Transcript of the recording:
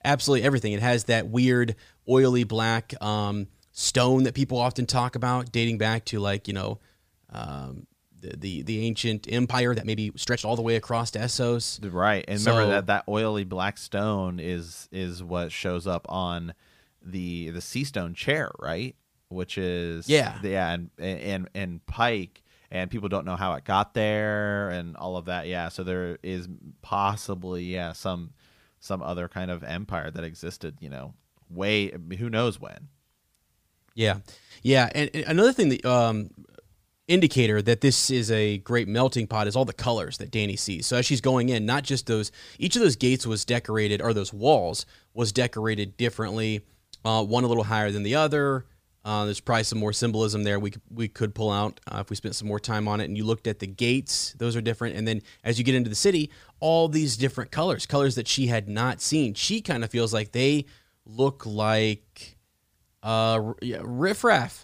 absolutely everything. It has that weird oily black um, stone that people often talk about, dating back to like you know, um, the, the the ancient empire that maybe stretched all the way across to Essos. Right, and so, remember that that oily black stone is is what shows up on the the sea stone chair, right? which is yeah yeah and and and pike and people don't know how it got there and all of that yeah so there is possibly yeah some some other kind of empire that existed you know way who knows when yeah yeah and, and another thing the um, indicator that this is a great melting pot is all the colors that danny sees so as she's going in not just those each of those gates was decorated or those walls was decorated differently uh, one a little higher than the other uh, there's probably some more symbolism there. We could, we could pull out uh, if we spent some more time on it. And you looked at the gates; those are different. And then as you get into the city, all these different colors—colors colors that she had not seen. She kind of feels like they look like uh yeah, riffraff.